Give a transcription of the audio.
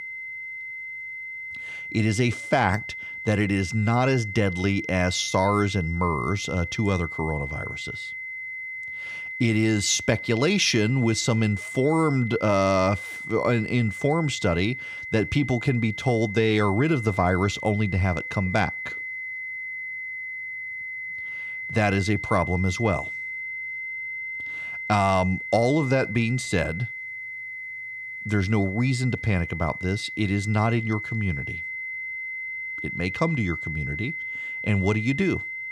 it is a fact that it is not as deadly as SARS and MERS uh, two other coronaviruses it is speculation with some informed uh, f- an informed study that people can be told they are rid of the virus only to have it come back that is a problem as well um, all of that being said, there's no reason to panic about this. It is not in your community. It may come to your community. And what do you do?